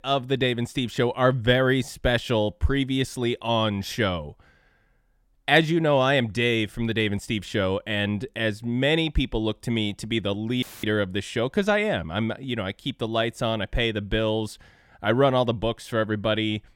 of the Dave and Steve Show, our very special previously on show. As you know, I am Dave from the Dave and Steve Show, and as many people look to me to be the leader of the show because I am. I'm, you know, I keep the lights on, I pay the bills, I run all the books for everybody,